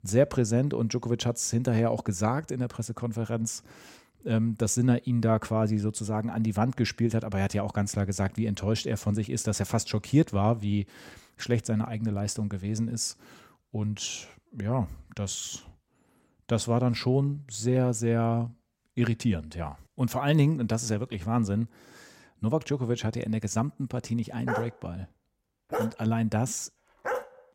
sehr präsent. Und Djokovic hat es hinterher auch gesagt in der Pressekonferenz, ähm, dass Sinner ihn da quasi sozusagen an die Wand gespielt hat. Aber er hat ja auch ganz klar gesagt, wie enttäuscht er von sich ist, dass er fast schockiert war, wie schlecht seine eigene Leistung gewesen ist. Und ja, das, das war dann schon sehr, sehr irritierend, ja. Und vor allen Dingen, und das ist ja wirklich Wahnsinn: Novak Djokovic hatte ja in der gesamten Partie nicht einen Breakball. Und allein das,